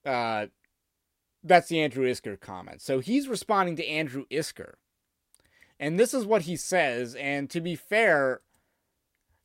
Uh That's the Andrew Isker comment. So he's responding to Andrew Isker. And this is what he says. And to be fair,